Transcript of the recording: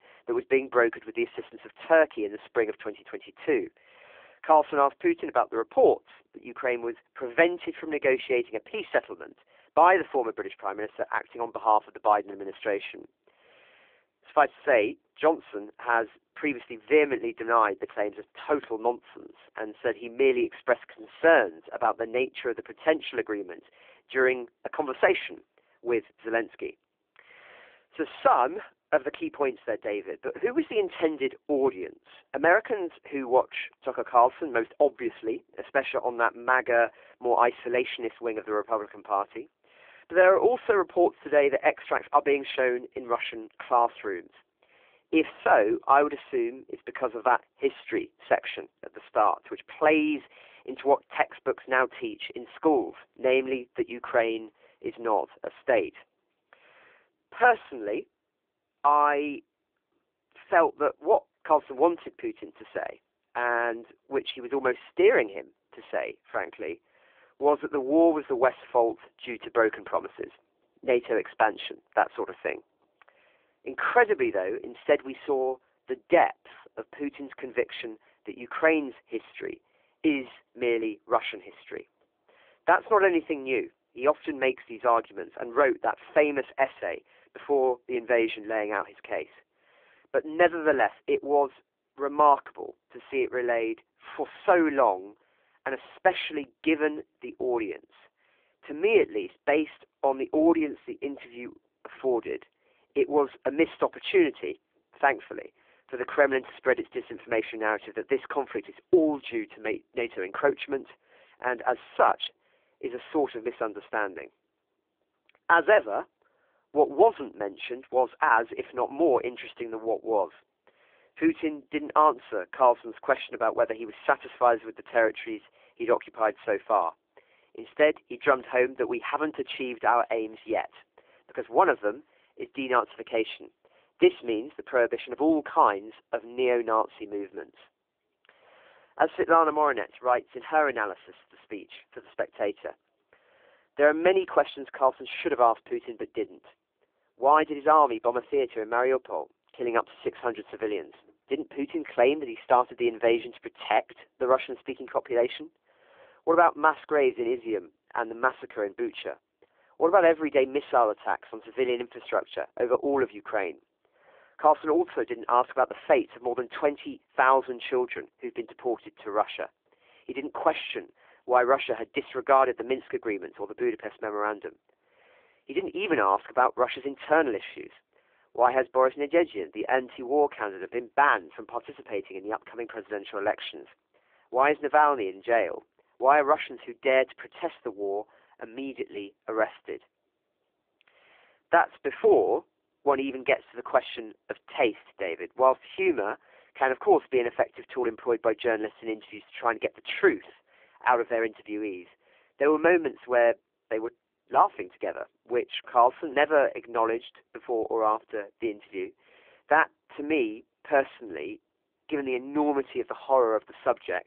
that was being brokered with the assistance of Turkey in the spring of 2022. Carlson asked Putin about the reports that Ukraine was prevented from negotiating a peace settlement by the former British Prime Minister acting on behalf of the Biden administration. Suffice to say, Johnson has previously vehemently denied the claims as total nonsense and said he merely expressed concerns about the nature of the potential agreement during a conversation. With Zelensky. So, some of the key points there, David, but who was the intended audience? Americans who watch Tucker Carlson, most obviously, especially on that MAGA, more isolationist wing of the Republican Party. But there are also reports today that extracts are being shown in Russian classrooms. If so, I would assume it's because of that history section at the start, which plays into what textbooks now teach in schools namely, that Ukraine is not a state. Personally, I felt that what Carlson wanted Putin to say, and which he was almost steering him to say, frankly, was that the war was the West's fault due to broken promises, NATO expansion, that sort of thing. Incredibly, though, instead we saw the depth of Putin's conviction that Ukraine's history is merely Russian history. That's not anything new. He often makes these arguments and wrote that famous essay before the invasion, laying out his case. But nevertheless, it was remarkable to see it relayed for so long, and especially given the audience. To me, at least, based on the audience the interview afforded. It was a missed opportunity, thankfully, for the Kremlin to spread its disinformation narrative that this conflict is all due to NATO encroachment and, as such, is a sort of misunderstanding. As ever, what wasn't mentioned was as, if not more, interesting than what was. Putin didn't answer Carlson's question about whether he was satisfied with the territories he'd occupied so far. Instead, he drummed home that we haven't achieved our aims yet, because one of them is denazification. This means the prohibition of all kinds of neo Nazi movements. As Fitlana Morinets writes in her analysis of the speech for The Spectator, there are many questions Carlson should have asked Putin but didn't. Why did his army bomb a theatre in Mariupol, killing up to 600 civilians? Didn't Putin claim that he started the invasion to protect the Russian speaking population? What about mass graves in Izium and the massacre in Bucha? What about everyday missile attacks on civilian infrastructure over all of Ukraine? Carlson also didn't ask about the fates of more than 20,000 children who've been deported to Russia. He didn't question why Russia had disregarded the Minsk agreements or the Budapest memorandum. He didn't even ask about Russia's internal issues. Why has Boris Nemtsov, the anti-war candidate, been banned from participating in the upcoming presidential elections? Why is Navalny in jail? Why are Russians who dare to protest the war Immediately arrested. That's before one even gets to the question of taste, David. Whilst humour can, of course, be an effective tool employed by journalists in interviews to try and get the truth out of their interviewees, there were moments where they were laughing together, which Carlson never acknowledged before or after the interview. That, to me personally, given the enormity of the horror of the